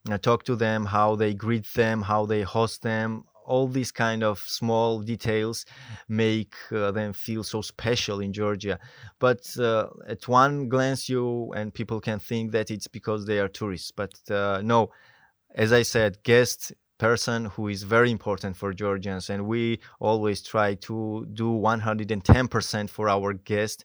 uh, talk to them, how they greet them, how they host them. All these kind of small details make uh, them feel so special in Georgia. But uh, at one glance, you and people can think that it's because they are tourists. But uh, no, as I said, guest person who is very important for Georgians. And we always try to do 110% for our guest